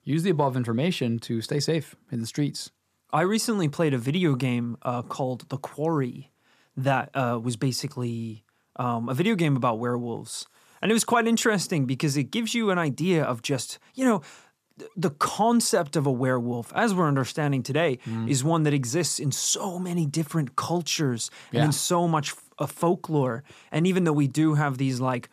use the above information to stay safe in the streets. I recently played a video game uh, called The Quarry that uh, was basically um, a video game about werewolves. And it was quite interesting because it gives you an idea of just, you know. The concept of a werewolf as we're understanding today mm. is one that exists in so many different cultures yeah. and in so much f- folklore and even though we do have these like